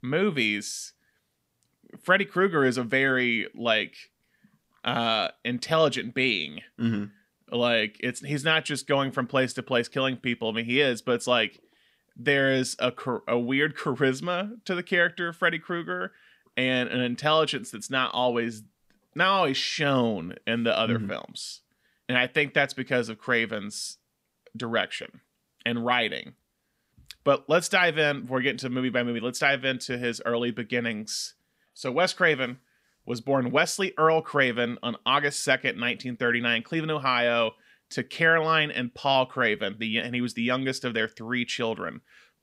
movies, Freddy Krueger is a very like uh, intelligent being. Mm-hmm. Like it's he's not just going from place to place killing people. I mean he is, but it's like there is a a weird charisma to the character of Freddy Krueger and an intelligence that's not always not always shown in the other mm-hmm. films. And I think that's because of Craven's direction and writing but let's dive in before we get into movie by movie let's dive into his early beginnings so wes craven was born wesley earl craven on august 2nd 1939 cleveland ohio to caroline and paul craven the, and he was the youngest of their three children